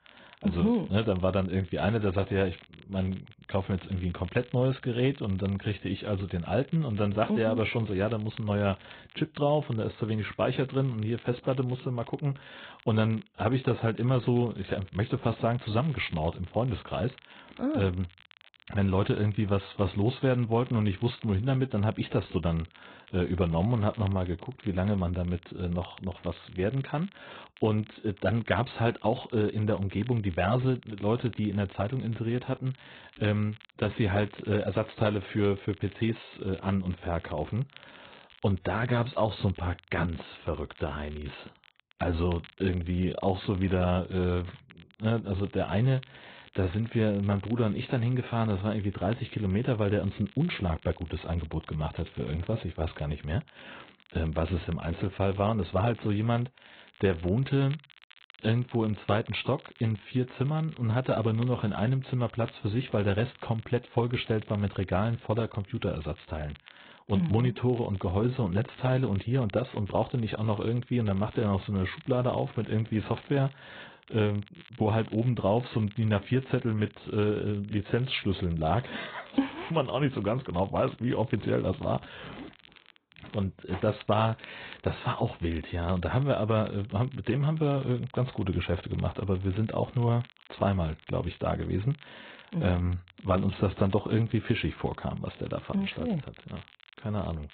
Also, ne, da war dann irgendwie einer, der sagte, ja, ich, man kauft mir jetzt irgendwie ein komplett neues Gerät und dann kriegte ich also den alten und dann sagte mhm. er aber schon so, ja, da muss ein neuer Chip drauf und da ist zu wenig Speicher drin und hier Festplatte musste mal gucken. Und dann habe ich das halt immer so, ich möchte fast sagen, zusammengeschnaut im Freundeskreis. Oh. Ähm, wenn Leute irgendwie was, was loswerden wollten und nicht wussten wohin damit, dann habe ich das so dann äh, übernommen und habe noch mal geguckt, wie lange man damit äh, noch, noch was werden kann. Und äh, dann gab es halt auch äh, in der Umgebung diverse Leute, die in der Zeitung inseriert hatten, ähm, dass sie halt äh, Ersatzteile für für PCs äh, an und verkaufen. Und da gab es auch so ein paar ganz verrückte Heinis. Also irgendwie auch so wieder. Äh, ne? Also der eine. Da sind wir, mein Bruder und ich dann hingefahren. Das war irgendwie 30 Kilometer, weil der uns ein unschlagbar gutes Angebot gemacht hat für irgendwas. Ich weiß gar nicht mehr, was es im Einzelfall war. Und es war halt so jemand, der wohnte. Irgendwo im zweiten Stock in vier Zimmern und hatte aber nur noch in einem Zimmer Platz für sich, weil der Rest komplett vollgestellt war mit Regalen voller Computerersatzteilen und mhm. Monitore und Gehäuse und Netzteile und hier und das und brauchte nicht auch noch irgendwie. Und dann machte er noch so eine Schublade auf mit irgendwie Software, äh, wo halt obendrauf so ein DIN-A4-Zettel mit äh, Lizenzschlüsseln lag. Man auch nicht so ganz genau weiß, wie offiziell das war. Und das war, das war auch wild, ja. Und da haben wir aber, mit dem haben wir ganz gute Geschäfte gemacht. Aber wir sind auch nur zweimal, glaube ich, da gewesen, mhm. weil uns das dann doch irgendwie fischig vorkam, was der da veranstaltet okay. hat. Ja, keine Ahnung.